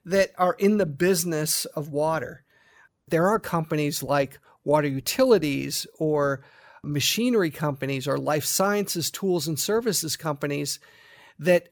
that are in the business of water. There are companies like water utilities or machinery companies or life sciences tools and services companies that